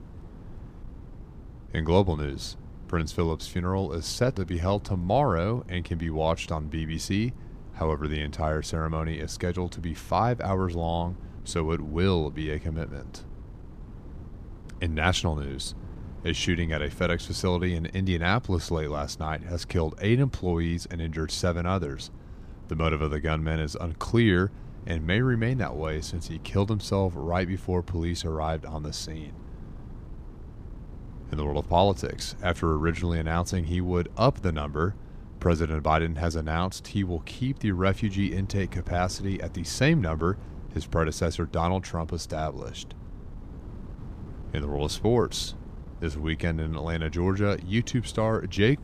In global news, Prince Philip's funeral is set to be held tomorrow and can be watched on BBC. However, the entire ceremony is scheduled to be five hours long, so it will be a commitment. In national news, a shooting at a FedEx facility in Indianapolis late last night has killed eight employees and injured seven others. The motive of the gunman is unclear and may remain that way since he killed himself right before police arrived on the scene. In the world of politics, after originally announcing he would up the number, President Biden has announced he will keep the refugee intake capacity at the same number his predecessor Donald Trump established in the world of sports this weekend in atlanta georgia youtube star jake